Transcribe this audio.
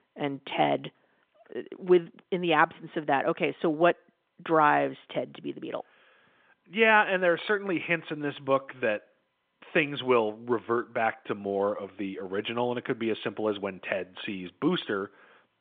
and Ted With in the absence of that. Okay, so what drives Ted to be the Beetle? Yeah, and there are certainly hints in this book that things will revert back to more of the original, and it could be as simple as when Ted sees Booster